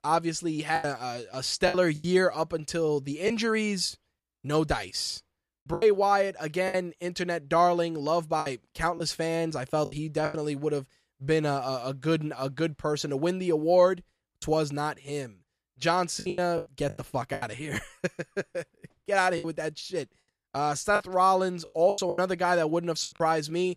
obviously had a, a stellar year up until the injuries. No dice. Bray Wyatt, again, internet darling, loved by countless fans. I felt he definitely would have been a, a good a good person to win the award. Twas not him. John Cena, get the fuck out of here. get out of here with that shit. Uh, Seth Rollins also another guy that wouldn't have surprised me